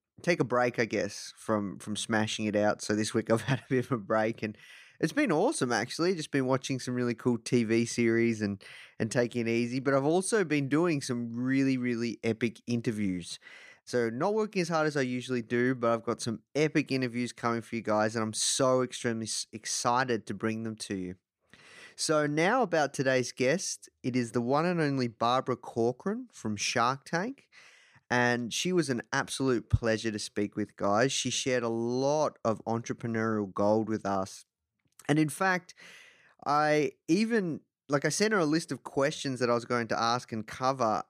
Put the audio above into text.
take a break, I guess from from smashing it out. So this week I've had a bit of a break, and it's been awesome, actually. just been watching some really cool TV series and and taking it easy, but I've also been doing some really, really epic interviews. So, not working as hard as I usually do, but I've got some epic interviews coming for you guys, and I'm so extremely excited to bring them to you. So, now about today's guest it is the one and only Barbara Corcoran from Shark Tank, and she was an absolute pleasure to speak with, guys. She shared a lot of entrepreneurial gold with us, and in fact, I even like, I sent her a list of questions that I was going to ask and cover,